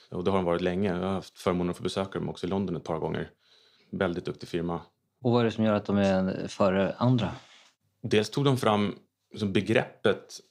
och det har de varit länge. Jag har haft förmånen att få besöka dem också i London ett par gånger. Väldigt duktig firma. Och vad är det som gör att de är före andra? Dels tog de fram begreppet